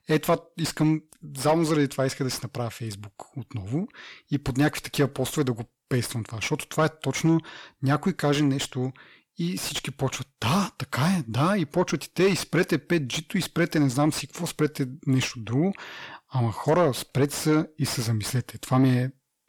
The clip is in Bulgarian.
е това искам, заодно заради това иска да си направя Facebook отново и под някакви такива постове да го пействам това, защото това е точно някой каже нещо и всички почват да, така е, да и почват и те и спрете 5G, и спрете не знам си какво, спрете нещо друго ама хора спрете са и се замислете това ми е